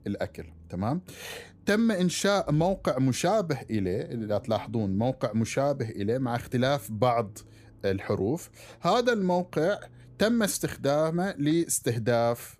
الاكل تمام؟ تم انشاء موقع مشابه اليه اذا تلاحظون موقع مشابه اليه مع اختلاف بعض الحروف، هذا الموقع تم استخدامه لاستهداف